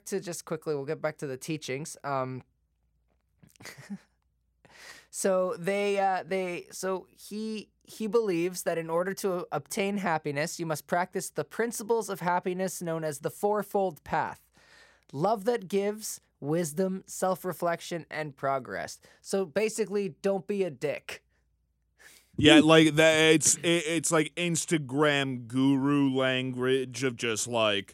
to just quickly. We'll get back to the teachings. Um... So they, uh, they, so he, he believes that in order to obtain happiness, you must practice the principles of happiness known as the fourfold path: love that gives wisdom, self-reflection and progress. So basically, don't be a dick. Yeah, like that, it's, it, it's like Instagram guru language of just like